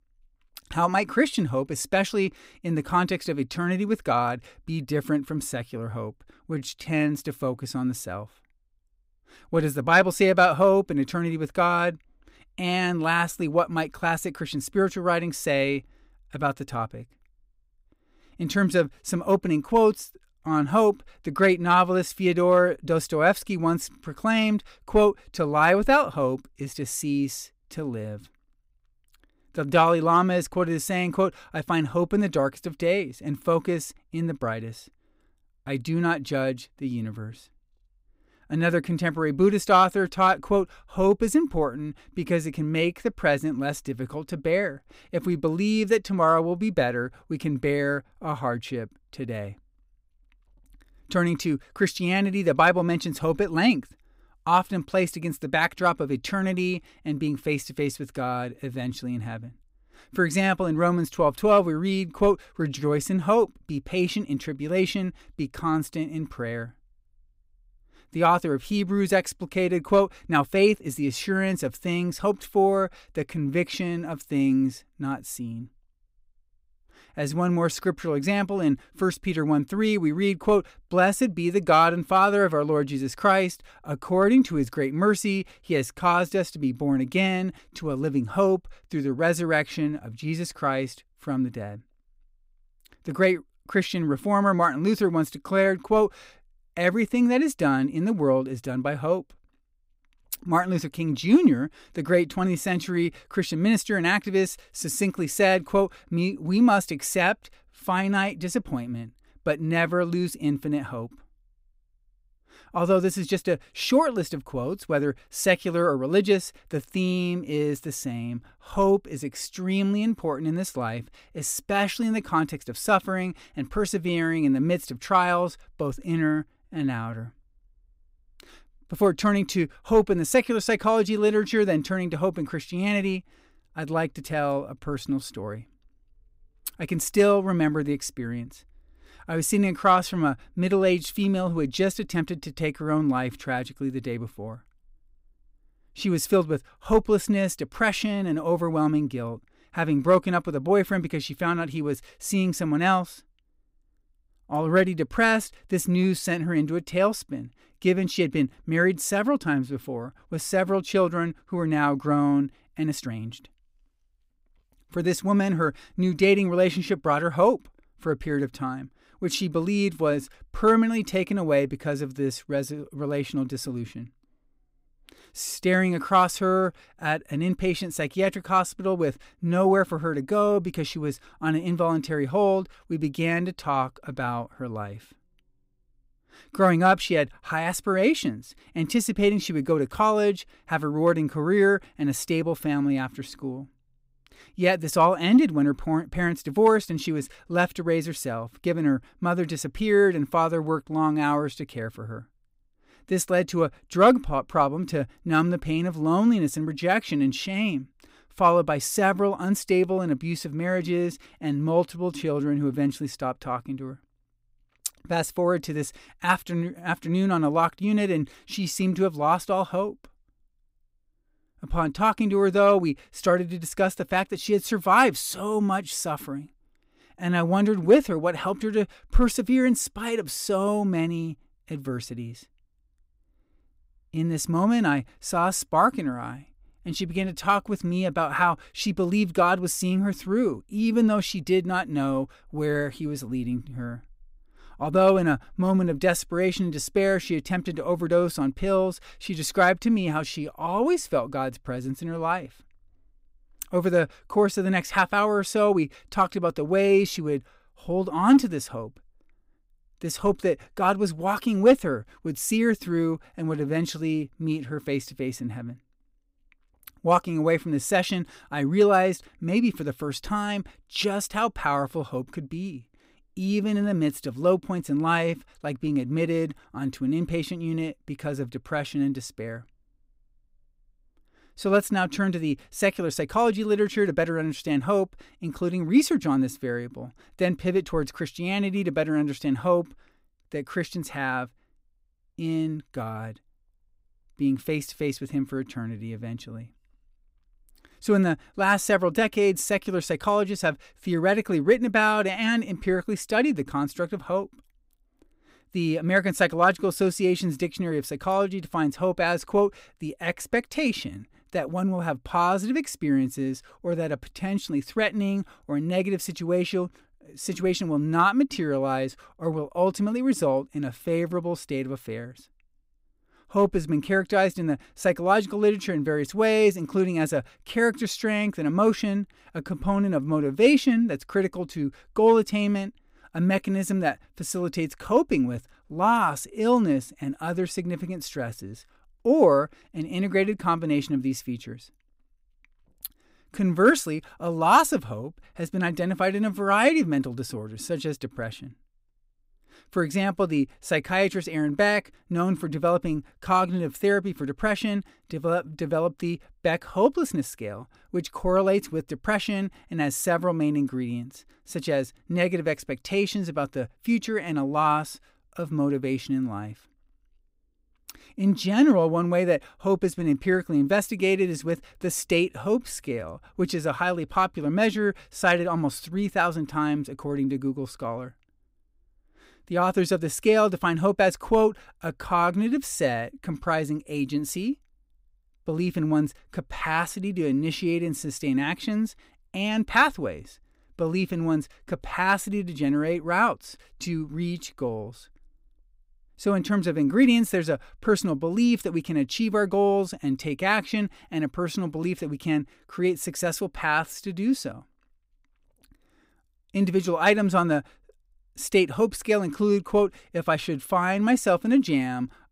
how might christian hope especially in the context of eternity with god be different from secular hope which tends to focus on the self what does the bible say about hope and eternity with god and lastly what might classic christian spiritual writings say about the topic in terms of some opening quotes on hope, the great novelist Fyodor Dostoevsky once proclaimed, quote, to lie without hope is to cease to live. The Dalai Lama is quoted as saying, quote, I find hope in the darkest of days and focus in the brightest. I do not judge the universe. Another contemporary Buddhist author taught, quote, hope is important because it can make the present less difficult to bear. If we believe that tomorrow will be better, we can bear a hardship today. Turning to Christianity, the Bible mentions hope at length, often placed against the backdrop of eternity and being face-to-face with God eventually in heaven. For example, in Romans 12.12, 12, we read, quote, rejoice in hope, be patient in tribulation, be constant in prayer. The author of Hebrews explicated, quote, Now faith is the assurance of things hoped for, the conviction of things not seen. As one more scriptural example, in 1 Peter 1 3, we read, quote, Blessed be the God and Father of our Lord Jesus Christ. According to his great mercy, he has caused us to be born again to a living hope through the resurrection of Jesus Christ from the dead. The great Christian reformer Martin Luther once declared, quote, everything that is done in the world is done by hope martin luther king jr the great twentieth century christian minister and activist succinctly said quote we must accept finite disappointment but never lose infinite hope Although this is just a short list of quotes, whether secular or religious, the theme is the same. Hope is extremely important in this life, especially in the context of suffering and persevering in the midst of trials, both inner and outer. Before turning to hope in the secular psychology literature, then turning to hope in Christianity, I'd like to tell a personal story. I can still remember the experience. I was sitting across from a middle aged female who had just attempted to take her own life tragically the day before. She was filled with hopelessness, depression, and overwhelming guilt, having broken up with a boyfriend because she found out he was seeing someone else. Already depressed, this news sent her into a tailspin, given she had been married several times before with several children who were now grown and estranged. For this woman, her new dating relationship brought her hope for a period of time. Which she believed was permanently taken away because of this res- relational dissolution. Staring across her at an inpatient psychiatric hospital with nowhere for her to go because she was on an involuntary hold, we began to talk about her life. Growing up, she had high aspirations, anticipating she would go to college, have a rewarding career, and a stable family after school. Yet this all ended when her parents divorced and she was left to raise herself, given her mother disappeared and father worked long hours to care for her. This led to a drug problem to numb the pain of loneliness and rejection and shame, followed by several unstable and abusive marriages and multiple children who eventually stopped talking to her. Fast forward to this afterno- afternoon on a locked unit and she seemed to have lost all hope. Upon talking to her, though, we started to discuss the fact that she had survived so much suffering, and I wondered with her what helped her to persevere in spite of so many adversities. In this moment, I saw a spark in her eye, and she began to talk with me about how she believed God was seeing her through, even though she did not know where He was leading her. Although in a moment of desperation and despair she attempted to overdose on pills, she described to me how she always felt God's presence in her life. Over the course of the next half hour or so, we talked about the ways she would hold on to this hope, this hope that God was walking with her, would see her through, and would eventually meet her face to face in heaven. Walking away from this session, I realized, maybe for the first time, just how powerful hope could be. Even in the midst of low points in life, like being admitted onto an inpatient unit because of depression and despair. So let's now turn to the secular psychology literature to better understand hope, including research on this variable, then pivot towards Christianity to better understand hope that Christians have in God, being face to face with Him for eternity eventually. So in the last several decades, secular psychologists have theoretically written about and empirically studied the construct of hope. The American Psychological Association's Dictionary of Psychology defines hope as, quote, the expectation that one will have positive experiences or that a potentially threatening or negative situation will not materialize or will ultimately result in a favorable state of affairs. Hope has been characterized in the psychological literature in various ways, including as a character strength and emotion, a component of motivation that's critical to goal attainment, a mechanism that facilitates coping with loss, illness, and other significant stresses, or an integrated combination of these features. Conversely, a loss of hope has been identified in a variety of mental disorders, such as depression. For example, the psychiatrist Aaron Beck, known for developing cognitive therapy for depression, develop, developed the Beck Hopelessness Scale, which correlates with depression and has several main ingredients, such as negative expectations about the future and a loss of motivation in life. In general, one way that hope has been empirically investigated is with the State Hope Scale, which is a highly popular measure cited almost 3,000 times according to Google Scholar. The authors of the scale define hope as, quote, a cognitive set comprising agency, belief in one's capacity to initiate and sustain actions, and pathways, belief in one's capacity to generate routes to reach goals. So, in terms of ingredients, there's a personal belief that we can achieve our goals and take action, and a personal belief that we can create successful paths to do so. Individual items on the State hope scale include quote if i should find myself in a jam